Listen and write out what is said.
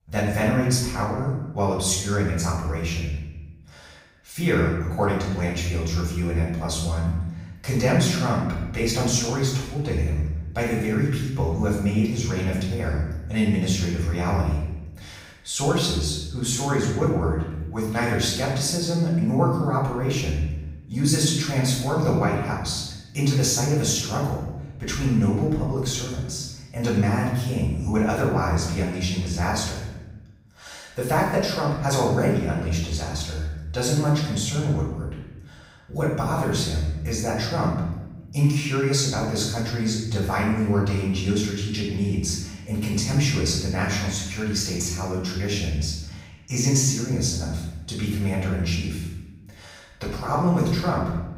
that venerates power while obscuring its operation. Fear, according to Blanchfield's review in N1, condemns Trump based on stories told to him by the very people who have made his reign of terror an administrative reality. Sources whose stories Woodward, with neither skepticism nor corroboration, uses to transform the White House into the site of a struggle between noble public servants and a mad king who would otherwise be unleashing disaster. The fact that Trump has already unleashed disaster doesn't much concern Woodward. What bothers him is that Trump, Incurious about this country's divinely ordained geostrategic needs and contemptuous of the national security state's hallowed traditions, isn't serious enough to be commander in chief. The problem with Trump,